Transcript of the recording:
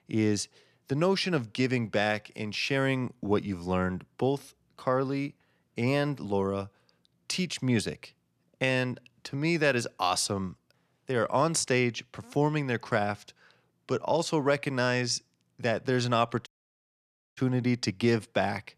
is the notion of giving back and sharing what you've learned. Both Carly and Laura teach music, and to me, that is awesome they are on stage performing their craft but also recognize that there's an opportunity to give back